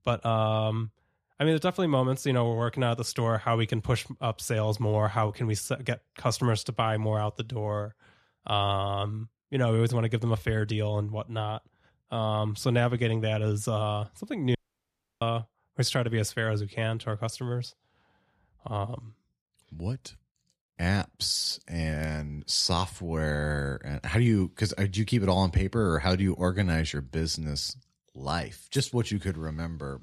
but um i mean there's definitely moments you know we're working out of the store how we can push up sales more how can we get customers to buy more out the door um you know, we always want to give them a fair deal and whatnot. Um, so navigating that is uh, something new, uh, we just try to be as fair as we can to our customers. Um, what apps and software, and how do you? Because uh, do you keep it all on paper, or how do you organize your business life? Just what you could remember.